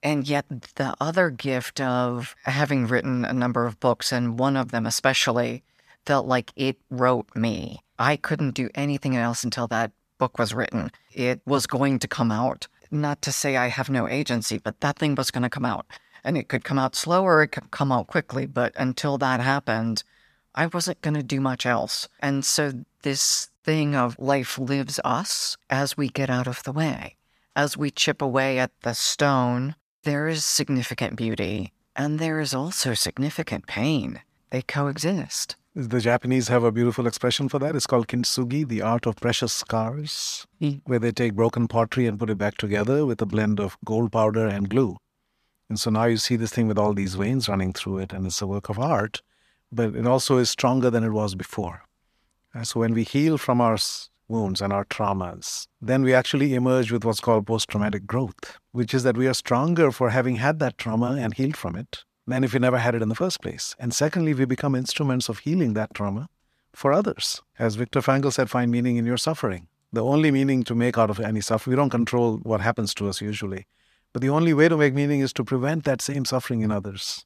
And yet, the other gift of having written a number of books, and one of them especially, felt like it wrote me. I couldn't do anything else until that book was written. It was going to come out. Not to say I have no agency, but that thing was going to come out and it could come out slower, it could come out quickly. But until that happened, I wasn't going to do much else. And so, this thing of life lives us as we get out of the way, as we chip away at the stone. There is significant beauty and there is also significant pain, they coexist. The Japanese have a beautiful expression for that. It's called Kintsugi, the art of precious scars, mm. where they take broken pottery and put it back together with a blend of gold powder and glue. And so now you see this thing with all these veins running through it, and it's a work of art, but it also is stronger than it was before. And so when we heal from our wounds and our traumas, then we actually emerge with what's called post traumatic growth, which is that we are stronger for having had that trauma and healed from it than if you never had it in the first place and secondly we become instruments of healing that trauma for others as victor frankl said find meaning in your suffering the only meaning to make out of any suffering we don't control what happens to us usually but the only way to make meaning is to prevent that same suffering in others